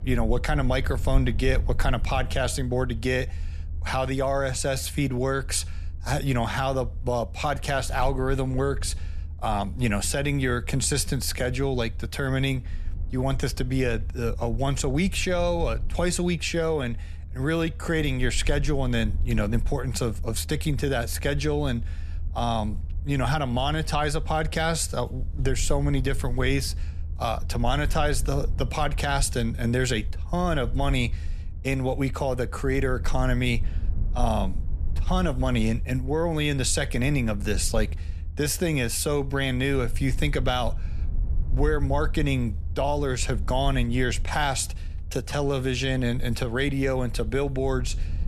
you know, what kind of microphone to get, what kind of podcasting board to get. How the RSS feed works, you know how the uh, podcast algorithm works, um, you know setting your consistent schedule, like determining you want this to be a, a, a once a week show, a twice a week show, and, and really creating your schedule, and then you know the importance of, of sticking to that schedule, and um, you know how to monetize a podcast. Uh, there's so many different ways uh, to monetize the the podcast, and and there's a ton of money. In what we call the creator economy, um, ton of money, and, and we're only in the second inning of this. Like this thing is so brand new. If you think about where marketing dollars have gone in years past to television and, and to radio and to billboards,